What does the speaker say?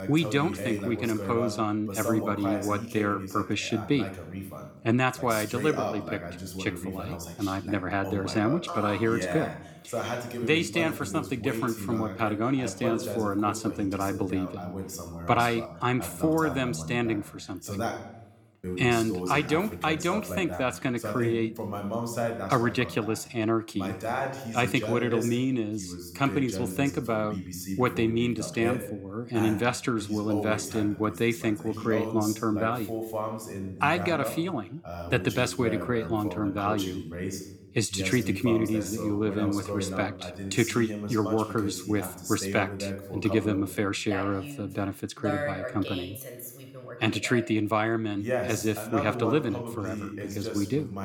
We don't think we can impose on everybody what their purpose should be. And that's why I deliberately picked Chick-fil-A, and I've never had their sandwich, but I hear it's good. They stand for something different from what Patagonia stands for, and not something that I believe in. But I, I'm for them standing for something. And I don't I don't think that's gonna create a ridiculous anarchy. I think what it'll mean is companies will think about What they mean to stand for, and investors will invest in what they think will create long term value. I've got a feeling that the best way to create long term value is to treat the communities that you live in with respect, to treat your workers with respect, and to give them a fair share of the benefits created by a company, and to treat the environment as if we have to live in it forever because we do.